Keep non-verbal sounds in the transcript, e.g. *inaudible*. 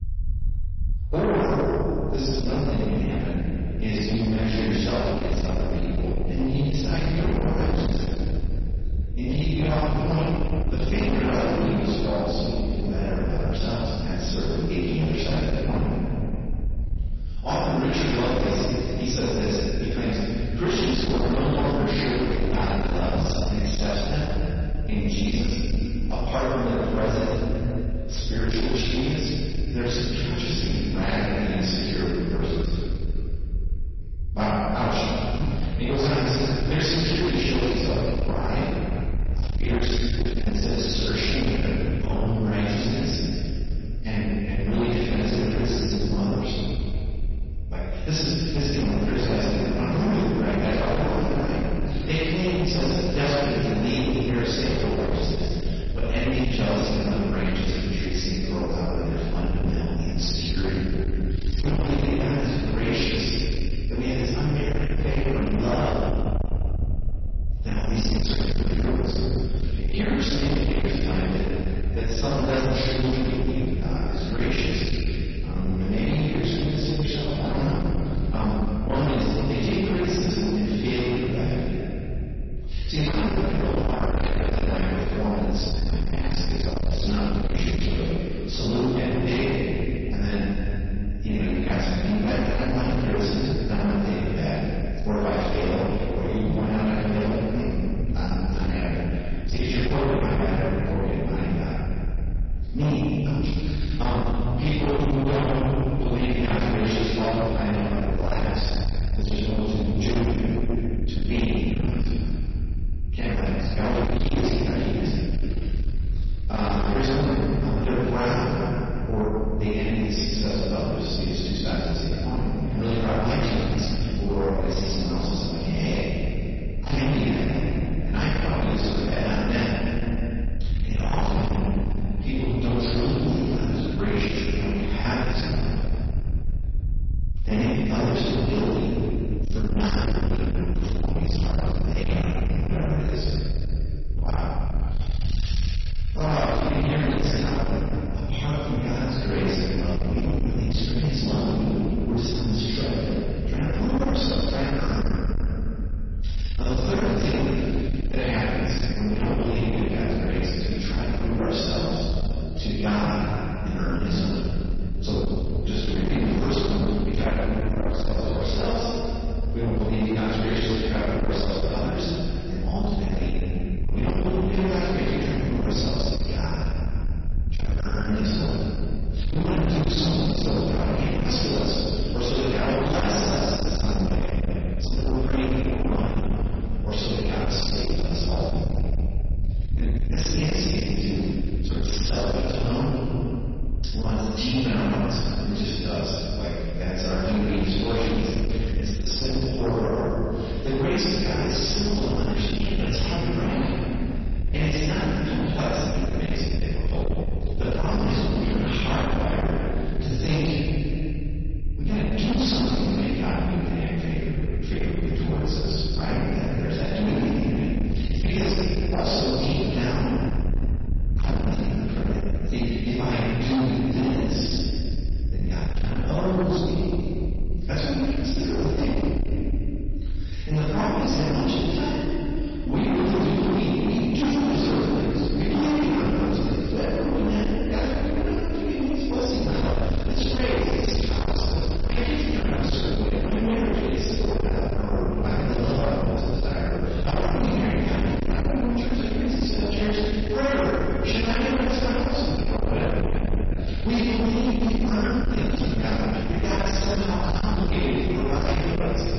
Or this is another thing that can happen is you measure yourself against other people and you decide you're more righteous. Indeed, we often point the finger at other people's faults so we can feel better about ourselves. That's sort of the icky other side of that coin author richard lovelace he says this he claims christians who are no longer sure that god loves and accepts them in jesus apart from their present spiritual achievements they're subconsciously radically insecure persons wow ouch *laughs* and he goes on he says their security shows itself in pride a fierce defensive assertion of their own righteousness and, and really defensive criticism of others like this is this you know criticizing and I'm going to prove it right. That's why they're wrong and I'm right. They cling, he says, desperately to legal Pharisaical righteousness, but envy, jealousy, and other branches of the tree of sin grow out of their fundamental insecurity. See, so if we don't believe that God is gracious, that we have His unmerited favor and love, then all these things start to become true of us. Here are some indicators in life that that someone doesn't truly believe God is gracious. Um, and maybe you hear some of this in yourself i don't know um, one is they take criticism and failure badly see if i'm working real hard and i feel like my performance and my mask is up to snuff and you should sort of salute that and dig it and then you know you've got some feedback that i don't like criticism then i'm going to take it badly or if i fail or you point out i failed mm-mm, uh, not having it see because you're poking my idol you're poking my god me ouch Um, People who don't believe that God's gracious often find it hard to relax because there's more to do to be in your eyes. can't relax gotta always be keep busy gotta keep busy. Uh, here's another one um, they're proud or they envy the success of others. see there's two sides of the same coin. I'm like I'm really proud of my achievements or when I see someone else's I'm like, hey, I envy that like and I probably deserve that not them and often, people who don't truly believe God is gracious and they already have his love they make others feel guilty for not working or performing as hard as they are in whatever it is wow ah oh, you can hear in this how apart from God's grace and love we don't really experience love do we we're just on this treadmill trying to prove ourselves trying to earn now the third thing that happens when we don't believe we have God's grace is we try to prove ourselves to God and earn His love. So, just to review, the first one, we try to prove ourselves to ourselves. If we don't believe God's gracious, we try to prove ourselves to others. And ultimately, when we don't believe we have God's grace, we try to prove ourselves to God, try to earn His love. We want to do something so God will be impressed with us, or so that God will bless us in some way, something we're praying for or wanting, or so that God will save us ultimately and this instinct to sort of self-atone runs deep in our hearts it just does like that's our due to be distortion it's the, it's the sinful core of our heart the grace of god is simple to understand but it's hard to grasp and it's not the complexity that makes it difficult the problem is we're kind of hardwired to think we gotta do something to make God look and act favor- favorably towards us, right? That there's that do to be thing again. It's because also deep down, I want to take the credit. See, if I do this, then God kind of owes me. That's what we kind of secretly think. And the problem is that much of the time we really do believe we do deserve things we believe we've earned those things we have proven that god you're going to have to give me this blessing in my life this raise this house the, my kids turn out a certain way my marriage gets sorted out or you know i have the love i've always desired or i want to be married god look at i've been going to church like crazy setting up chairs forever shouldn't i get a spouse *laughs* or whatever right we believe we've earned things from god that god's somehow obligated to provide for us